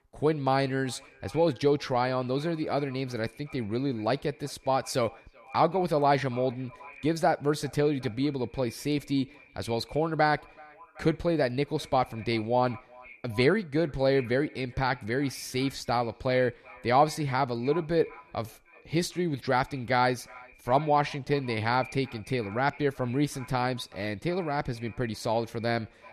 Quinn Miners, as well as Joe Tryon. Those are the other names that I think they really like at this spot. So I'll go with Elijah Molden. Gives that versatility to be able to play safety as well as cornerback. Could play that nickel spot from day one. A very good player, very impact, very safe style of player. They obviously have a little bit of history with drafting guys. From Washington. They have taken Taylor Rapp here from recent times. And Taylor Rapp has been pretty solid for them,